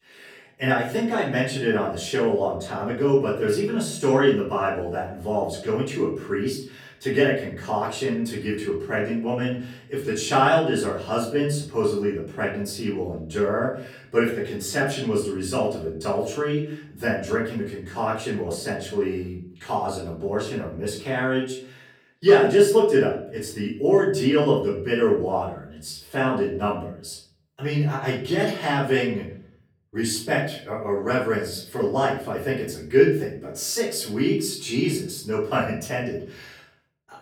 And I think I mentioned it on the show a long time ago, but there's even a story in the Bible that involves going to a priest to get a concoction to give to a pregnant woman. If the child is her husband, supposedly the pregnancy will endure. But if the conception was the result of adultery, then drinking the concoction will essentially cause an abortion or miscarriage. Yeah, I just looked it up. It's the ordeal of the bitter water, and it's found in numbers. I mean, I get having respect or reverence for life. I think it's a good thing, but six weeks? Jesus, no pun intended.